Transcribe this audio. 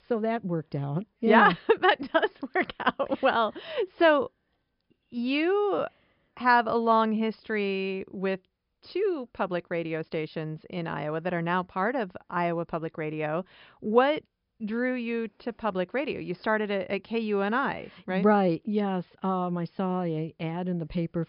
so that worked out. Yeah. yeah, that does work out well. So, you have a long history with two public radio stations in Iowa that are now part of Iowa Public Radio. What drew you to public radio? You started at, at KUNI, right? Right. Yes. Um, I saw a ad in the paper